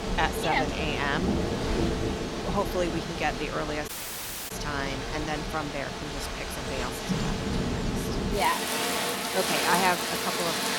at seven a.m. Yeah. Hopefully we can get the earliest time, and then from there can just pick something else to tap into next. Yeah. Okay. I have a couple of